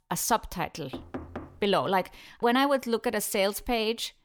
a subtitle below. Like when I would look at a sales page,